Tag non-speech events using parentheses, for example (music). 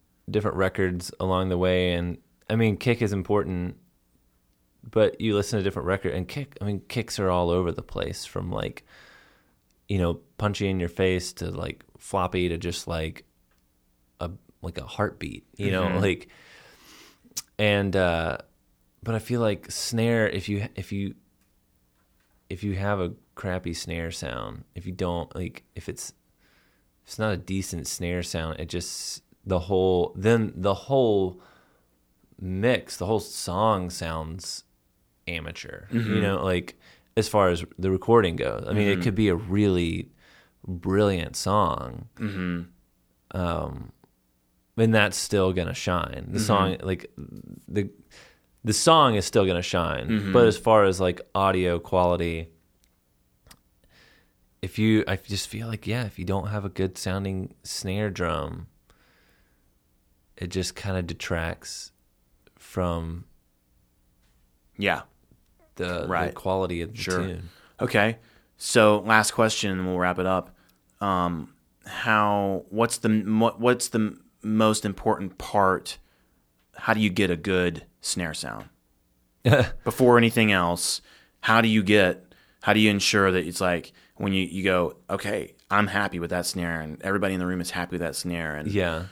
different records along the way and i mean kick is important but you listen to different record and kick i mean kicks are all over the place from like you know punchy in your face to like floppy to just like a like a heartbeat you mm-hmm. know like and uh but i feel like snare if you if you if you have a crappy snare sound if you don't like if it's if it's not a decent snare sound it just The whole then the whole mix the whole song sounds amateur Mm -hmm. you know like as far as the recording goes I mean Mm -hmm. it could be a really brilliant song Mm -hmm. Um, and that's still gonna shine the Mm -hmm. song like the the song is still gonna shine Mm -hmm. but as far as like audio quality if you I just feel like yeah if you don't have a good sounding snare drum. It just kind of detracts from, yeah, the, right. the quality of the sure. tune. Okay, so last question, then we'll wrap it up. Um, how? What's the What's the most important part? How do you get a good snare sound? (laughs) Before anything else, how do you get? How do you ensure that it's like when you you go, okay, I'm happy with that snare, and everybody in the room is happy with that snare, and yeah